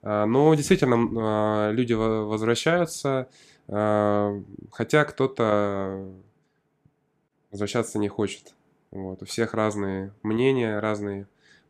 Но действительно, люди возвращаются. Хотя кто-то возвращаться не хочет. Вот. У всех разные мнения, разные